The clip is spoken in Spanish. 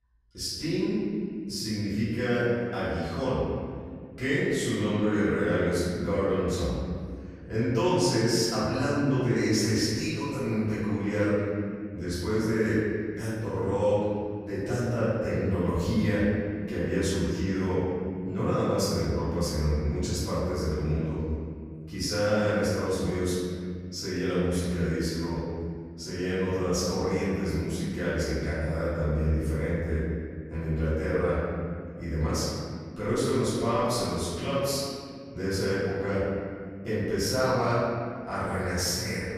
Sting significa aguijón, que su nombre real es Gordon Summers. Entonces, hablando de este estilo tan peculiar, después de tanto rock, de tanta tecnología que había surgido, no nada más en Europa, sino en muchas partes del mundo. Quizá en Estados Unidos seguía la música disco, seguían otras corrientes musicales, en Canadá también diferente, en Inglaterra y demás. Pero esto en los pubs, en los clubs de esa época, empezaba a renacer.